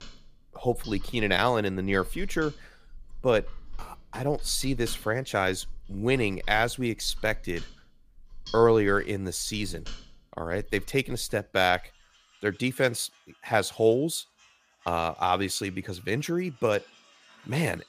hopefully Keenan Allen in the near future but i don't see this franchise winning as we expected earlier in the season all right they've taken a step back their defense has holes uh obviously because of injury but man